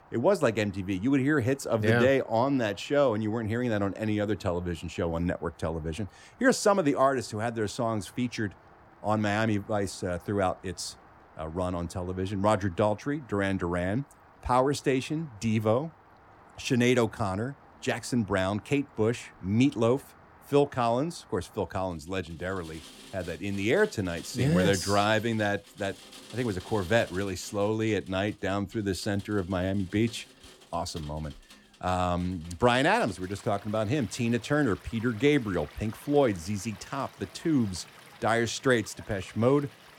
It was like MTV. You would hear hits of Damn. the day on that show, and you weren't hearing that on any other television show on network television. Here are some of the artists who had their songs featured on Miami Vice uh, throughout its uh, run on television Roger Daltrey, Duran Duran. Power Station, Devo, Sinead O'Connor, Jackson Brown, Kate Bush, Meatloaf, Phil Collins. Of course, Phil Collins legendarily had that in the air tonight scene yes. where they're driving that, that I think it was a Corvette, really slowly at night down through the center of Miami Beach. Awesome moment. Um, Brian Adams, we are just talking about him. Tina Turner, Peter Gabriel, Pink Floyd, ZZ Top, The Tubes, Dire Straits, Depeche Mode,